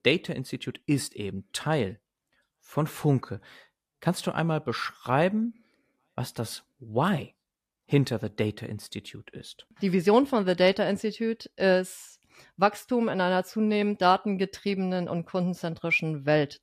Data Institute ist eben Teil von Funke. Kannst du einmal beschreiben, was das Why hinter The Data Institute ist? Die Vision von The Data Institute ist, wachstum in einer zunehmend datengetriebenen und kundenzentrischen welt